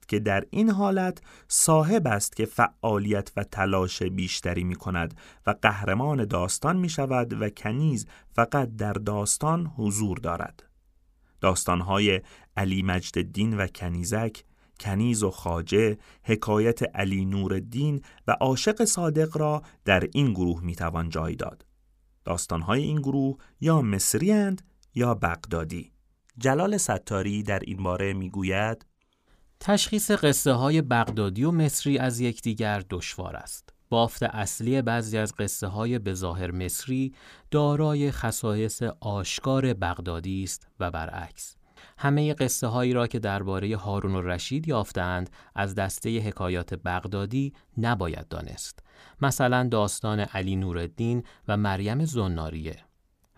که در این حالت صاحب است که فعالیت و تلاش بیشتری می کند و قهرمان داستان می شود و کنیز فقط در داستان حضور دارد. داستانهای علی مجد دین و کنیزک، کنیز و خاجه، حکایت علی نور دین و عاشق صادق را در این گروه می توان جای داد. داستانهای این گروه یا مصری هند یا بغدادی. جلال ستاری در این باره می گوید تشخیص قصه های بغدادی و مصری از یکدیگر دشوار است. بافت اصلی بعضی از قصه های به ظاهر مصری دارای خصایص آشکار بغدادی است و برعکس. همه قصه هایی را که درباره هارون و رشید یافتند از دسته حکایات بغدادی نباید دانست. مثلا داستان علی نوردین و مریم زناریه